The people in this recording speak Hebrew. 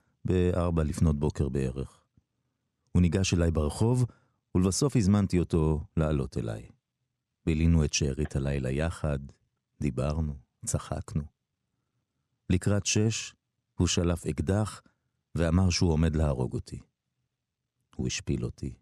בארבע לפנות בוקר בערך. הוא ניגש אליי ברחוב, ולבסוף הזמנתי אותו לעלות אליי. בילינו את שארית הלילה יחד, דיברנו, צחקנו. לקראת שש הוא שלף אקדח ואמר שהוא עומד להרוג אותי. הוא השפיל אותי,